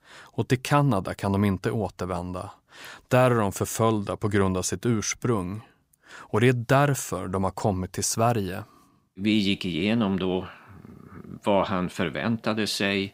Och Till Kanada kan de inte återvända. Där är de förföljda på grund av sitt ursprung. Och Det är därför de har kommit till Sverige. Vi gick igenom då vad han förväntade sig.